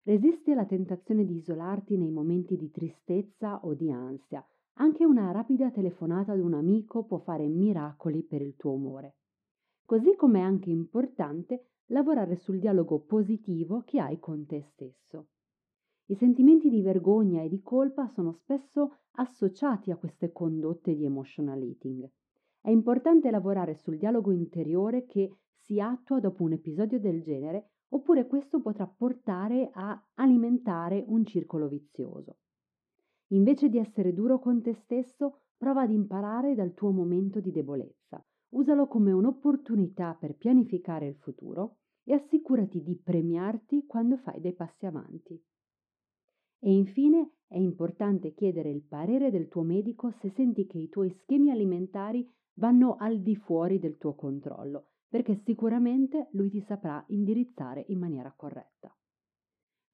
Resisti alla tentazione di isolarti nei momenti di tristezza o di ansia. Anche una rapida telefonata ad un amico può fare miracoli per il tuo umore. Così come è anche importante lavorare sul dialogo positivo che hai con te stesso. I sentimenti di vergogna e di colpa sono spesso associati a queste condotte di emotional eating. È importante lavorare sul dialogo interiore che si attua dopo un episodio del genere, oppure questo potrà portare a alimentare un circolo vizioso. Invece di essere duro con te stesso, prova ad imparare dal tuo momento di debolezza, usalo come un'opportunità per pianificare il futuro e assicurati di premiarti quando fai dei passi avanti. E infine è importante chiedere il parere del tuo medico se senti che i tuoi schemi alimentari vanno al di fuori del tuo controllo, perché sicuramente lui ti saprà indirizzare in maniera corretta.